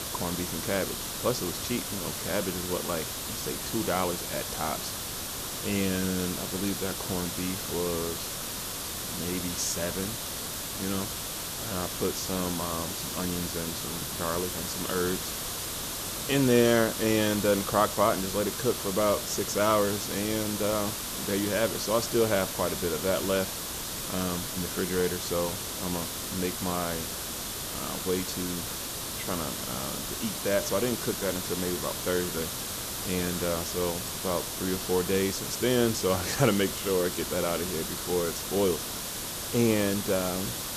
corned beef and cabbage. Plus it was cheap, you know, cabbage is what like let's say two dollars at tops. And I believe that corned beef was maybe seven you know, and I put some, um, some onions and some garlic and some herbs in there and then crock pot and just let it cook for about six hours. And, uh, there you have it. So I still have quite a bit of that left, um, in the refrigerator. So I'm gonna make my, uh, way to trying to, uh, to eat that. So I didn't cook that until maybe about Thursday. And, uh, so it's about three or four days since then. So I gotta make sure I get that out of here before it spoils. And um,